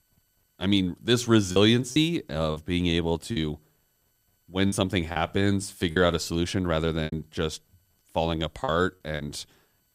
I mean, this resiliency of being able to when something happens, figure out a solution rather than just falling apart and